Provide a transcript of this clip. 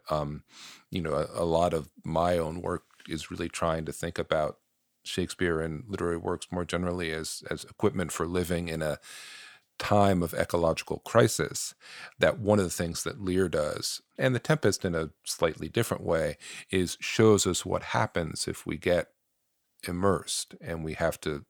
um, you know, a, a lot of my own work is really trying to think about Shakespeare and literary works more generally as as equipment for living in a time of ecological crisis. That one of the things that Lear does, and the Tempest in a slightly different way, is shows us what happens if we get immersed and we have to